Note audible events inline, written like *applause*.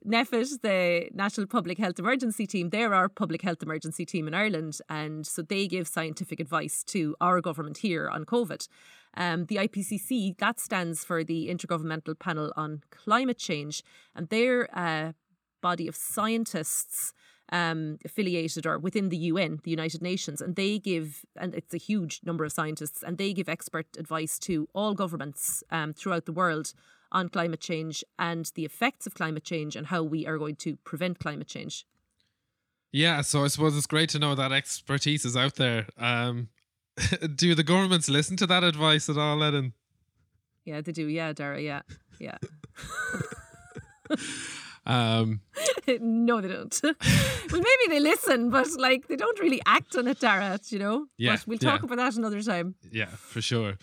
NEFIT, the National Public Health Emergency Team, they're our public health emergency team in Ireland. And so they give scientific advice to our government here on COVID. Um, the IPCC, that stands for the Intergovernmental Panel on Climate Change. And they're a body of scientists. Um, affiliated or within the UN, the United Nations, and they give, and it's a huge number of scientists, and they give expert advice to all governments um, throughout the world on climate change and the effects of climate change and how we are going to prevent climate change. Yeah, so I suppose it's great to know that expertise is out there. Um, do the governments listen to that advice at all, Eden? Yeah, they do. Yeah, Dara, yeah. Yeah. *laughs* um *laughs* no they don't *laughs* well maybe they listen but like they don't really act on it tarot you know yeah, But we'll talk yeah. about that another time yeah for sure